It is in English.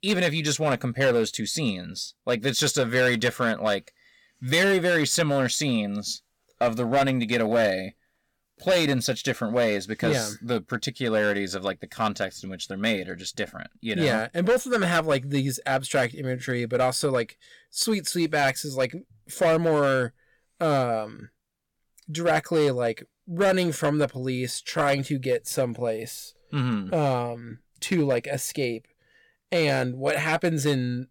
even if you just want to compare those two scenes, like, it's just a very different, like, very very similar scenes of the running to get away, played in such different ways because yeah. the particularities of like the context in which they're made are just different. You know. Yeah. And both of them have like these abstract imagery, but also like sweet sweetbacks is like far more. um Directly like running from the police, trying to get someplace, Mm -hmm. um, to like escape. And what happens in